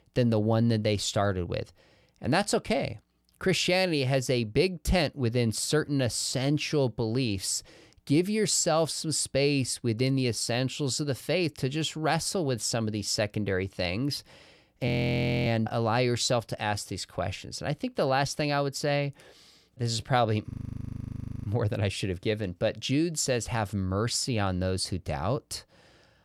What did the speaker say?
than the one that they started with. And that's okay. Christianity has a big tent within certain essential beliefs. Give yourself some space within the essentials of the faith to just wrestle with some of these secondary things and allow yourself to ask these questions. And I think the last thing I would say, this is probably more than I should have given, but Jude says, Have mercy on those who doubt.